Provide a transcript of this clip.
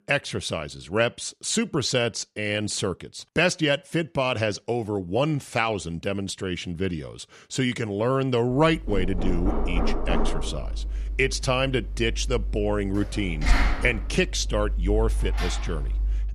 exercises, reps, supersets, and circuits. Best yet, Fitpod has over 1,000 demonstration videos, so you can learn the right way to do each exercise. It's time to ditch the boring routines and kickstart your fitness journey.